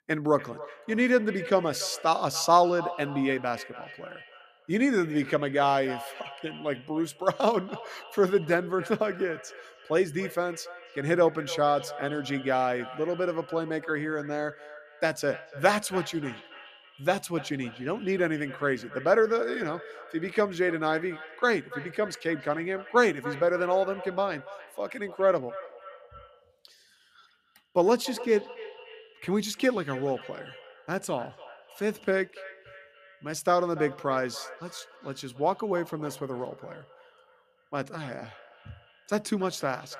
in Brooklyn. You need him to become a, st- a solid NBA basketball player. You need to become a guy fucking like Bruce Brown for the Denver Nuggets. Plays defense, can hit open shots, energy guy, little bit of a playmaker here and there. That's it. That's what you need. That's what you need. You don't need anything crazy. The better the, you know, if he becomes Jaden Ivey, great. If he becomes Cade Cunningham, great. If he's better than all of them combined, fucking incredible. But let's just get, can we just get like a role player? That's all. Fifth pick. Messed out on the big prize. Let's let's just walk away from this with a role player. But uh, is that too much to ask?